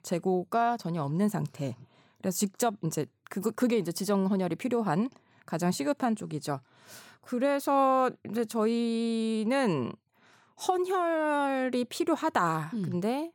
재고가 전혀 없는 상태. 그래서 직접 이제 그게 이제 지정헌혈이 필요한 가장 시급한 쪽이죠. 그래서 이제 저희는 헌혈이 필요하다. 근데